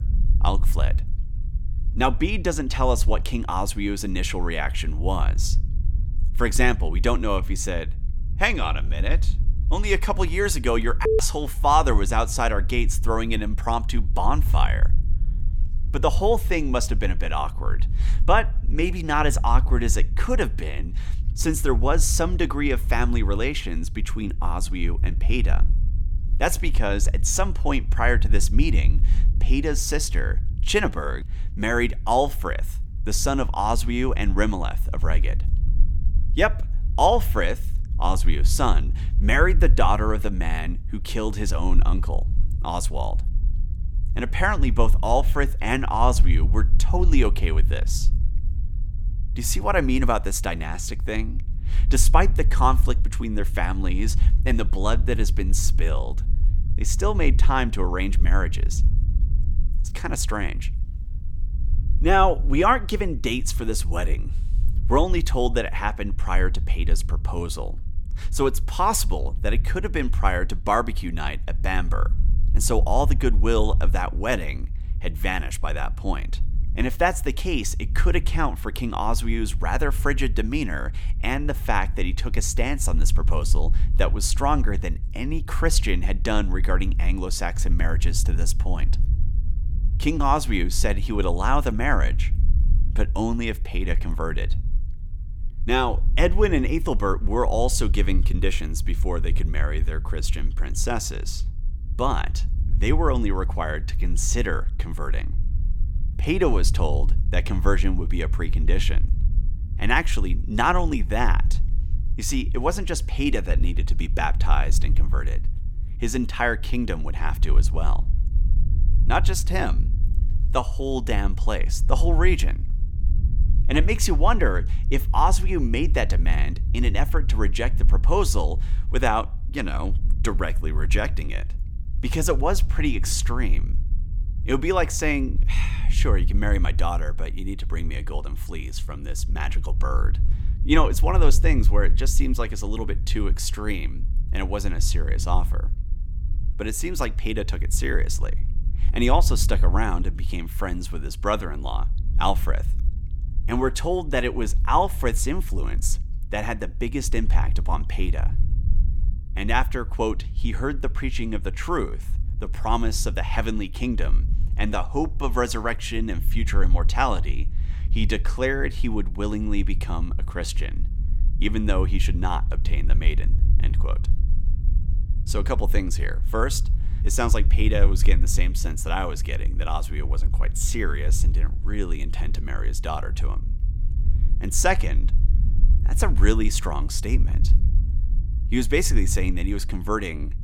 Alkfled. Now, Bede doesn't tell us what King Oswiu's initial reaction was. For example, we don't know if he said, Hang on a minute, only a couple years ago your asshole father was outside our gates throwing an impromptu bonfire. But the whole thing must have been a bit awkward. But maybe not as awkward as it could have been, since there was some degree of family relations between Oswiu and Peda. That's because at some point prior to this meeting, Peda's sister, Chinneberg, married Alfrith, the son of Oswiu and Rimeleth of Regid. Yep, Alfrith, Oswiu's son, married the daughter of the man who killed his own uncle, Oswald. And apparently, both Alfrith and Oswiu were totally okay with this. Do you see what I mean about this dynastic thing? Despite the conflict between their families and the blood that has been spilled, they still made time to arrange marriages. It's kind of strange. Now, we aren't given dates for this wedding, we're only told that it happened prior to Peta's proposal. So it's possible that it could have been prior to barbecue night at Bamberg. And so, all the goodwill of that wedding had vanished by that point. And if that's the case, it could account for King Oswiu's rather frigid demeanor and the fact that he took a stance on this proposal that was stronger than any Christian had done regarding Anglo Saxon marriages to this point. King Oswiu said he would allow the marriage, but only if Peta converted. Now, Edwin and Æthelbert were also given conditions before they could marry their Christian princesses. But they were only required to consider converting. Peda was told that conversion would be a precondition. And actually, not only that, you see, it wasn't just Peda that needed to be baptized and converted, his entire kingdom would have to as well. Not just him, the whole damn place, the whole region. And it makes you wonder if Oswiu made that demand in an effort to reject the proposal without, you know, directly rejecting it. Because it was pretty extreme. It would be like saying, Sure, you can marry my daughter, but you need to bring me a golden fleece from this magical bird. You know, it's one of those things where it just seems like it's a little bit too extreme and it wasn't a serious offer. But it seems like Peta took it seriously. And he also stuck around and became friends with his brother in law, Alfred. And we're told that it was Alfred's influence that had the biggest impact upon Peta. And after, quote, he heard the preaching of the truth, the promise of the heavenly kingdom, and the hope of resurrection and future immortality, he declared he would willingly become a Christian, even though he should not obtain the maiden, end quote. So, a couple things here. First, it sounds like Peta was getting the same sense that I was getting that Oswego wasn't quite serious and didn't really intend to marry his daughter to him. And second, that's a really strong statement he was basically saying that he was converting